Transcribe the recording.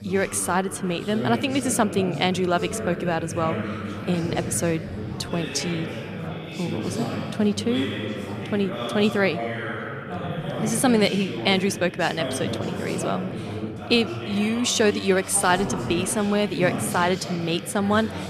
you're excited to meet them and i think this is something andrew lovick spoke about as well in episode 20 or what was it 22 23. this is something that he andrew spoke about in episode 23 as well if you show that you're excited to be somewhere that you're excited to meet someone